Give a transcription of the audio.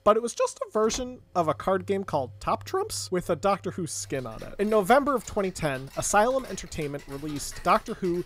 but it was just a version of a card game called Top Trumps with a Doctor Who skin on it. In November of 2010, Asylum Entertainment released Doctor Who